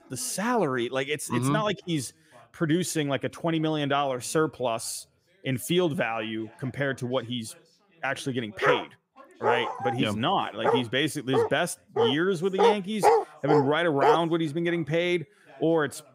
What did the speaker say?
the salary like it's mm-hmm. it's not like he's Producing like a $20 million surplus in field value compared to what he's actually getting paid, right? But he's yep. not. Like he's basically his best years with the Yankees have been right around what he's been getting paid, or it's